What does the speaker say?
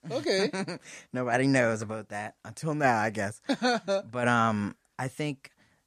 okay nobody knows about that until now, I guess but um I think